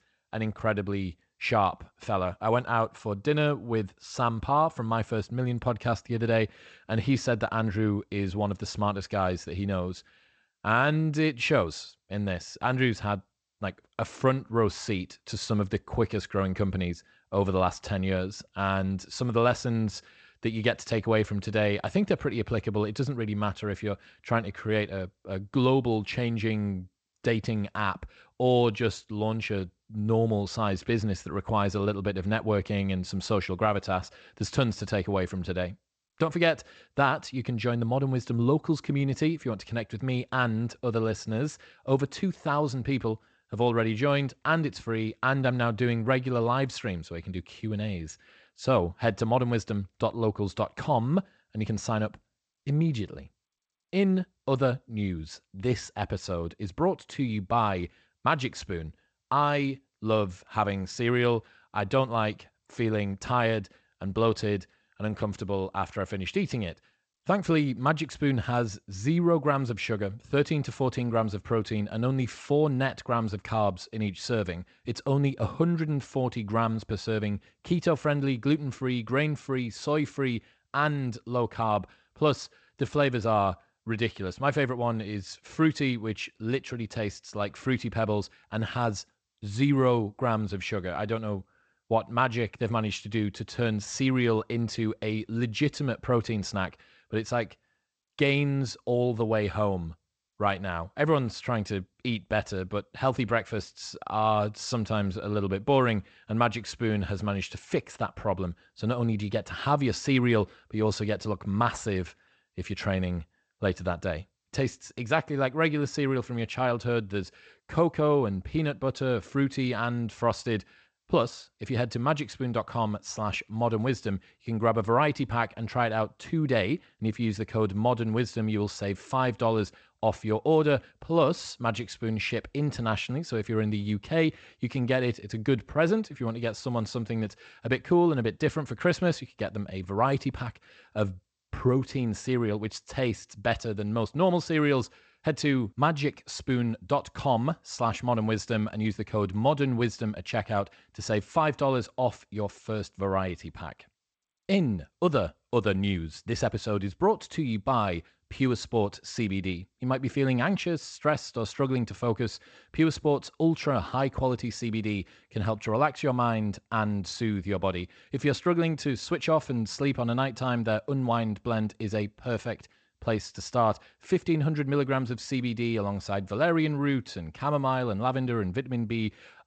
an incredibly sharp fella. I went out for dinner with Sam Parr from My First Million podcast the other day, and he said that Andrew is one of the smartest guys that he knows and it shows in this andrew's had like a front row seat to some of the quickest growing companies over the last 10 years and some of the lessons that you get to take away from today i think they're pretty applicable it doesn't really matter if you're trying to create a, a global changing dating app or just launch a normal sized business that requires a little bit of networking and some social gravitas there's tons to take away from today don't forget that you can join the modern wisdom locals community if you want to connect with me and other listeners over 2000 people have already joined and it's free and i'm now doing regular live streams where you can do q and as so head to modernwisdom.locals.com and you can sign up immediately in other news this episode is brought to you by magic spoon i love having cereal i don't like feeling tired and bloated and uncomfortable after i finished eating it thankfully magic spoon has 0 grams of sugar 13 to 14 grams of protein and only 4 net grams of carbs in each serving it's only 140 grams per serving keto friendly gluten free grain free soy free and low carb plus the flavors are ridiculous my favorite one is fruity which literally tastes like fruity pebbles and has zero grams of sugar i don't know what magic they've managed to do to turn cereal into a legitimate protein snack, but it's like gains all the way home right now. Everyone's trying to eat better, but healthy breakfasts are sometimes a little bit boring, and Magic Spoon has managed to fix that problem. So not only do you get to have your cereal, but you also get to look massive if you're training later that day. It tastes exactly like regular cereal from your childhood. There's cocoa and peanut butter, fruity and frosted. Plus, if you head to magicspoon.com slash modern wisdom, you can grab a variety pack and try it out today. And if you use the code Modern Wisdom, you will save $5 off your order. Plus, Magic Spoon ship internationally. So if you're in the UK, you can get it. It's a good present. If you want to get someone something that's a bit cool and a bit different for Christmas, you could get them a variety pack of protein cereal which tastes better than most normal cereals, head to magicspoon.com slash modern wisdom and use the code modern wisdom at checkout to save five dollars off your first variety pack. In other other news, this episode is brought to you by Pure Sport CBD. You might be feeling anxious, stressed, or struggling to focus. Pure Sport's ultra high quality CBD can help to relax your mind and soothe your body. If you're struggling to switch off and sleep on a night time, their unwind blend is a perfect place to start. Fifteen hundred milligrams of CBD alongside valerian root and chamomile and lavender and vitamin B.